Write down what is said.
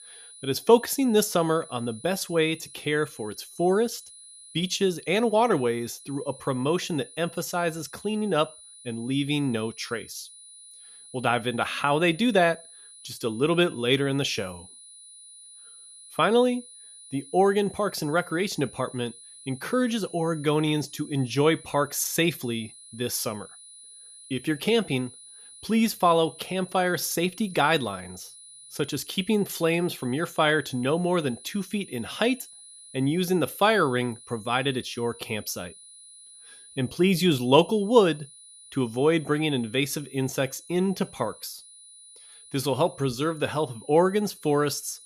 that is focusing this summer on the best way to care for its forest, beaches, and waterways through a promotion that emphasizes cleaning up and leaving no trace. We'll dive into how they do that just a little bit later in the show. Finally, the Oregon Parks and Recreation Department encourages Oregonians to enjoy parks safely this summer. If you're camping, Please follow campfire safety guidelines such as keeping flames from your fire to no more than 2 feet in height and using the fire ring provided at your campsite. And please use local wood to avoid bringing invasive insects into parks. This will help preserve the health of Oregon's forests